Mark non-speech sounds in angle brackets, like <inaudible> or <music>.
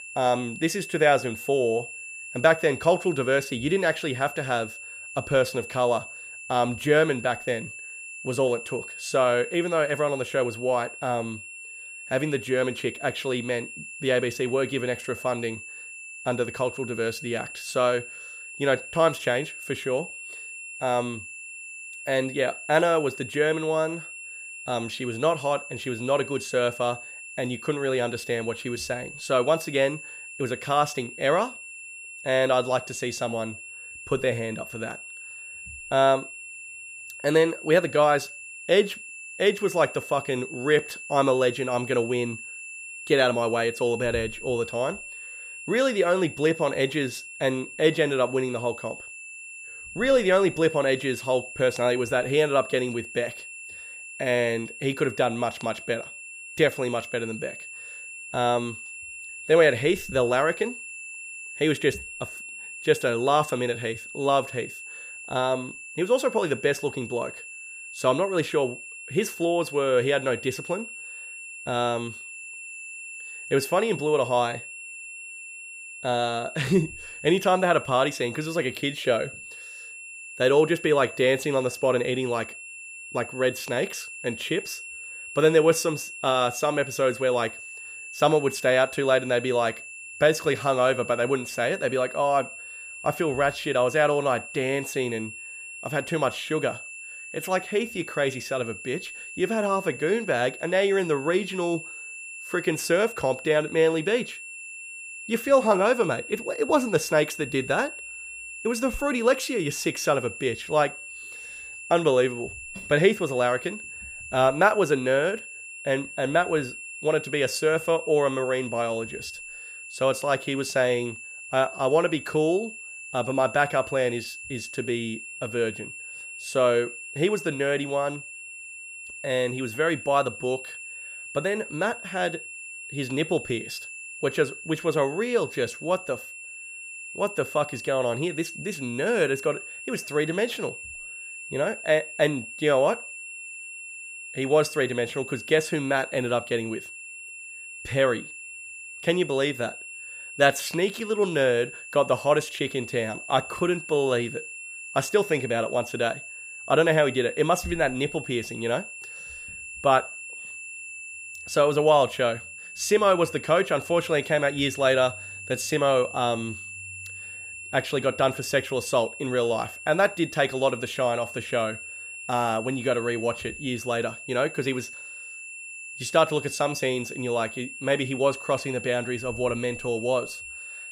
um, this is two thousand four, and back then cultural diversity—you didn't actually have to have. A person of colour. Um, German back then was all it took. So, even though everyone on the show was white, um, having the German chick actually meant the ABC were given extra funding under the Cultural Diversity Act. So, you know, times change for sure. Um, and yeah, Anna was the German one. Um, she was not hot and she was not a good surfer and you couldn't really understand what she was saying. So, once again, it was a casting error and I'd like to see someone put their hand up for that. Um, and then we had the guys. Edge, Edge was like the fucking ripped. I'm a legend. I'm gonna win. Get out of my way. It's all about Edge all the time. Really, the only blip on Edge's and Edge ended up winning the whole comp. Really, the only blip on Edge's whole personality was that he ended up getting with Beck, and he could have done much, much better. Definitely much better than Beck. Um, then we had Heath the Larrikin. He was just a just a laugh a minute. Heath loved Heath. Um, he was also probably the best looking bloke so i'm not really sure his flaws were he had no discipline um it was funny in blue at a high uh <laughs> anytime they had a party scene because it was like a kid's show they'd all just be like dancing on the spot and eating like like red snakes and chips but then there were some uh some episodes where like someone would stay out too late and they'd be like basically hungover, but they wouldn't say it they'd be like oh i I feel rat shit. I was out all night dancing and I've had too much sugar. It's like Heath, you crazy son of a bitch. You've had half a goon bag and now you're in the regional freaking surf comp down at Manly Beach. You feel hungover, mate. It, it wasn't the snakes that did that. It was the Fruity Lexia, you sick son of a bitch. Like, unbelievable. But Heath was a larrikin. Uh, Matt was a nerd. And, and Matt was wanted to be a surfer or a marine biologist. So it's like he was saying, I, I want to be cool. Uh, but my backup plan is is to be a virgin. So he was the nerdy one, and he was very by the book. But then Matt had his nipple pierced, which is which was a real just what the f- what the fuck is going on here? This this nerd has got it. He was three dimensional, you know. And, and you know what? He was three dimensional because guess who Matt ended up getting with? Perry. Can you believe that? That sneaky little nerd got the hottest chick in town. I couldn't believe it. I still think about it once a day. I don't know how he did it. It must have been that nipple piercing, you know? But. So it was a wild show. Simo was the coach. Unfortunately, it came out years later that Simo um, actually got done for sexual assault in real life. And that did take a lot of the shine off the show uh, when you go to rewatch it years later, you know? Because he was you start to look at some scenes and you're like, maybe he was crossing the boundaries of what a mentor was.